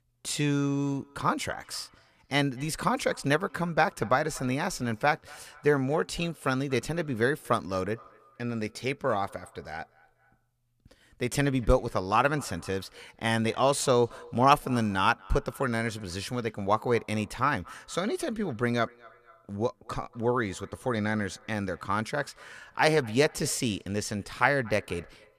to contracts. And these contracts never come back to bite us in the ass. And in fact, they're more team-friendly. They tend to be very front-loaded. And then they taper off after that. They tend to be built with a lot of incentives. And they also, more often than not, put the 49ers in a position where they can walk away at any time. So, anytime people bring up worries with the 49ers and their contracts, I have yet to see in this entire decade